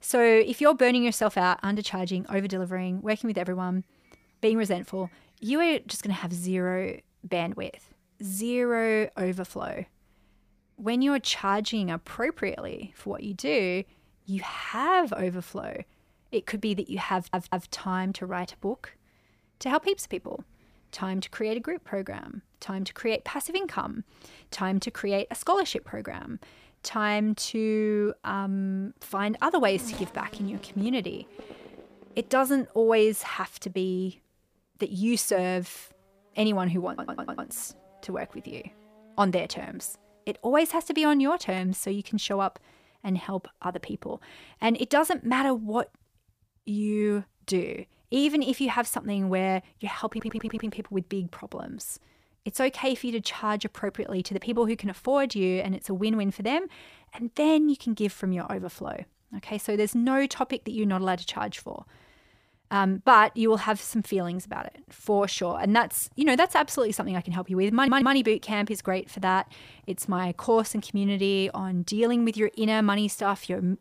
so if you're burning yourself out, undercharging, overdelivering, working with everyone, being resentful, you're just gonna have zero bandwidth, zero overflow. When you're charging appropriately for what you do, you have overflow. It could be that you have time to write a book to help heaps of people, time to create a group program, time to create passive income, time to create a scholarship program. Time to um, find other ways to give back in your community. It doesn't always have to be that you serve anyone who wants to work with you on their terms. It always has to be on your terms so you can show up and help other people. And it doesn't matter what you do, even if you have something where you're helping people with big problems, it's okay for you to charge appropriately to the people who can afford you and it's a win win for them and then you can give from your overflow, okay? So there's no topic that you're not allowed to charge for, um, but you will have some feelings about it for sure. And that's, you know, that's absolutely something I can help you with. Money Bootcamp is great for that. It's my course and community on dealing with your inner money stuff, your